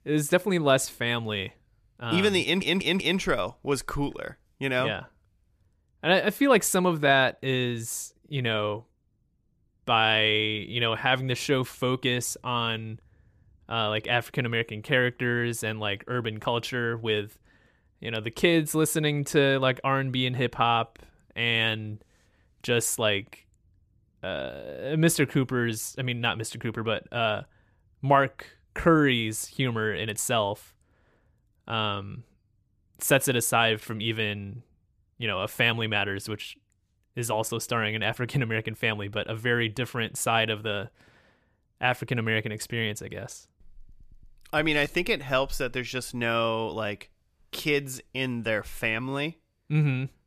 It was definitely less family. Um, Even the intro was cooler, you know? Yeah. And I I feel like some of that is, you know, by, you know, having the show focus on uh like African-American characters and like urban culture with you know, the kids listening to like R&B and hip hop and just like uh, Mr. Cooper's, I mean, not Mr. Cooper, but uh, Mark Curry's humor in itself um, sets it aside from even, you know, A Family Matters, which is also starring an African-American family, but a very different side of the African-American experience, I guess. I mean, I think it helps that there's just no, like, kids in their family. hmm